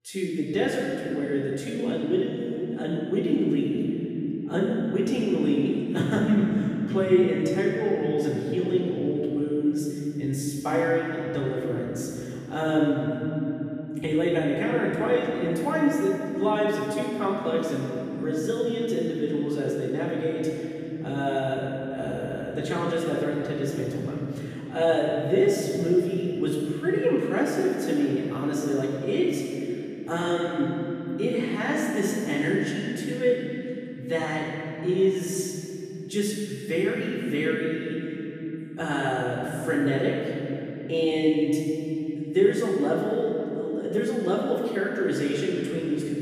To the desert, where the two unwittingly, unwittingly, unwittingly um, play integral roles in healing old wounds, inspiring deliverance. Um, a late night encounter entwi- entwines the lives of two complex and resilient individuals as they navigate uh, uh, the challenges that threaten to dismantle them. Uh, this movie was pretty impressive to me, honestly. Like it. Um it has this energy to it that is just very, very uh, frenetic, and there's a level there's a level of characterization between these two